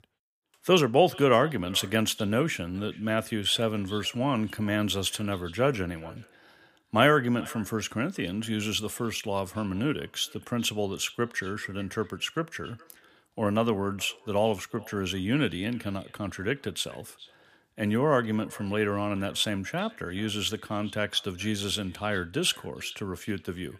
Those are both good arguments against the notion that Matthew 7, verse 1 commands us to never judge anyone. My argument from 1 Corinthians uses the first law of hermeneutics, the principle that Scripture should interpret Scripture, or in other words, that all of Scripture is a unity and cannot contradict itself. And your argument from later on in that same chapter uses the context of Jesus' entire discourse to refute the view.